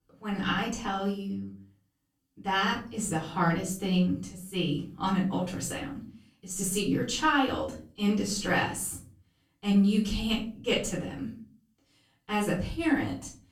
When I tell you that is the hardest thing to see on an ultrasound is to see your child in distress and you can't get to them as a parent.